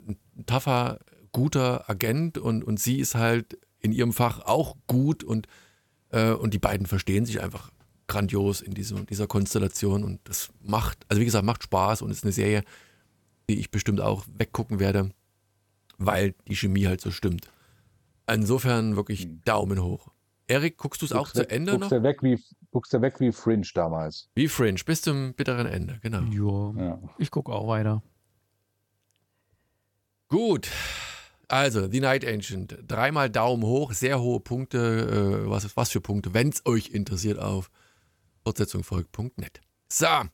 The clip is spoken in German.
taffer, guter Agent und, und sie ist halt in ihrem Fach auch gut und, äh, und die beiden verstehen sich einfach. Grandios in diesem, dieser Konstellation. Und das macht, also wie gesagt, macht Spaß und ist eine Serie, die ich bestimmt auch weggucken werde, weil die Chemie halt so stimmt. Insofern wirklich hm. Daumen hoch. Erik, guckst du es auch weg, zu Ende? Guckst du weg, guck's weg wie Fringe damals? Wie Fringe, bis zum bitteren Ende, genau. Joa, ja. ich gucke auch weiter. Gut. Also, die Night Ancient. Dreimal Daumen hoch, sehr hohe Punkte, was, was für Punkte, wenn es euch interessiert auf. Net. So,